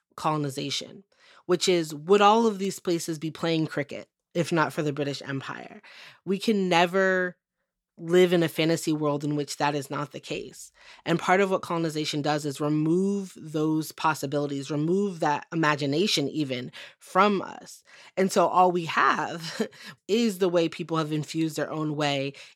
colonization, which is would all of these places be playing cricket? If not for the British Empire. We can never live in a fantasy world in which that is not the case. And part of what colonization does is remove those possibilities, remove that imagination even from us. And so all we have is the way people have infused their own way